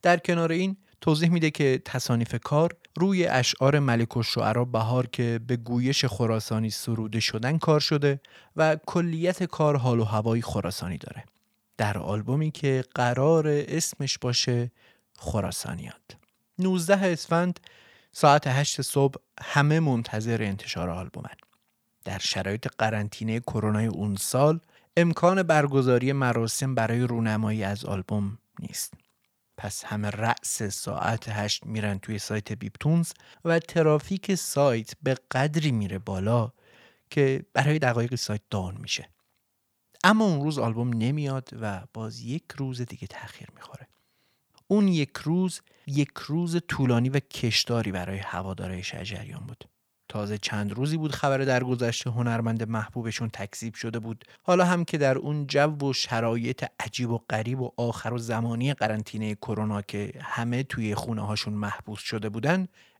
در کنار این توضیح میده که تصانیف کار روی اشعار ملک و شعرا بهار که به گویش خراسانی سروده شدن کار شده و کلیت کار حال و هوایی خراسانی داره در آلبومی که قرار اسمش باشه خراسانیات 19 اسفند ساعت 8 صبح همه منتظر انتشار آلبومن در شرایط قرنطینه کرونا اون سال امکان برگزاری مراسم برای رونمایی از آلبوم نیست پس همه رأس ساعت 8 میرن توی سایت بیپتونز و ترافیک سایت به قدری میره بالا که برای دقایق سایت دان میشه اما اون روز آلبوم نمیاد و باز یک روز دیگه تاخیر میخوره اون یک روز یک روز طولانی و کشداری برای هواداره شجریان بود. تازه چند روزی بود خبر در گذشته هنرمند محبوبشون تکذیب شده بود. حالا هم که در اون جو و شرایط عجیب و غریب و آخر و زمانی قرنطینه کرونا که همه توی خونه هاشون محبوس شده بودن،